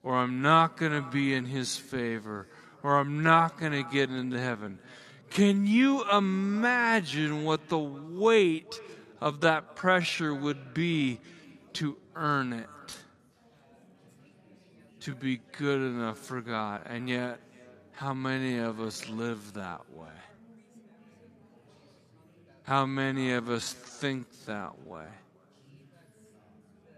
or I'm not going to be in His favor, or I'm not going to get into heaven. Can you imagine what the weight of that pressure would be to earn it, to be good enough for God? And yet, how many of us live that way? How many of us think that way?